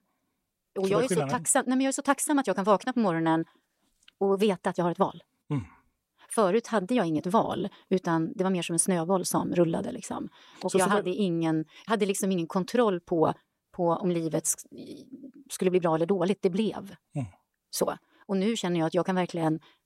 Och så jag, är är så tacksam, nej men jag är så tacksam att jag kan vakna på morgonen och veta att jag har ett val. Mm. Förut hade jag inget val, utan det var mer som en snöboll som rullade. Liksom. Och Jag hade ingen, hade liksom ingen kontroll på, på om livet sk- skulle bli bra eller dåligt. Det blev mm. så. Och nu känner jag att jag kan verkligen